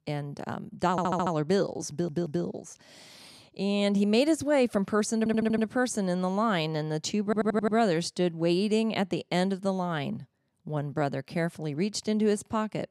and um, dollar bills, bills—and he made his way from person to person in the line. And the two brothers stood waiting at the end of the line. One brother carefully reached into his pocket,